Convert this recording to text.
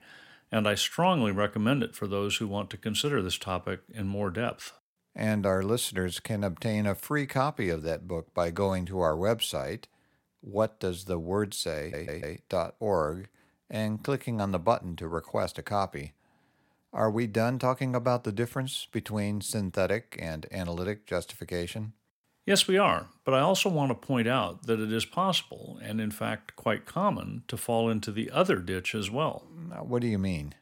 and I strongly recommend it for those who want to consider this topic in more depth and our listeners can obtain a free copy of that book by going to our website whatdoesthewordsay.org and clicking on the button to request a copy. Are we done talking about the difference between synthetic and analytic justification? Yes, we are, but I also want to point out that it is possible and in fact quite common to fall into the other ditch as well. Now, what do you mean?